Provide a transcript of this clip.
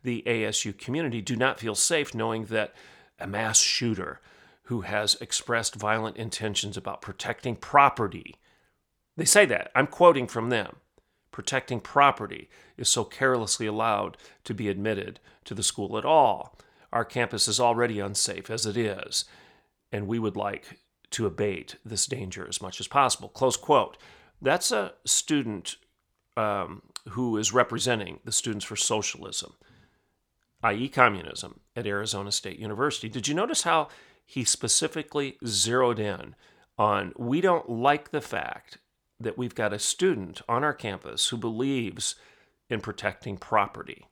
the ASU community, do not feel safe knowing that a mass shooter who has expressed violent intentions about protecting property, they say that. I'm quoting from them. Protecting property is so carelessly allowed to be admitted to the school at all. Our campus is already unsafe as it is, and we would like to abate this danger as much as possible. Close quote. That's a student um, who is representing the Students for Socialism, i.e., Communism, at Arizona State University. Did you notice how he specifically zeroed in on we don't like the fact? That we've got a student on our campus who believes in protecting property.